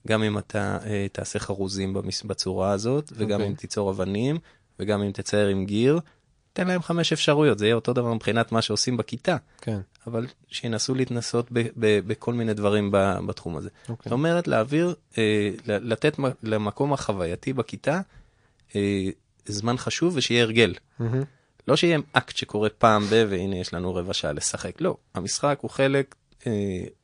גם אם אתה תעשה חרוזים בצורה הזאת, okay. וגם אם תיצור אבנים, וגם אם תצייר עם גיר. תן להם חמש אפשרויות, זה יהיה אותו דבר מבחינת מה שעושים בכיתה, כן. אבל שינסו להתנסות בכל ב- ב- מיני דברים ב- בתחום הזה. Okay. זאת אומרת, להעביר, אה, לתת מ- למקום החווייתי בכיתה אה, זמן חשוב ושיהיה הרגל. Mm-hmm. לא שיהיה אקט שקורה פעם ב, והנה יש לנו רבע שעה לשחק, לא. המשחק הוא חלק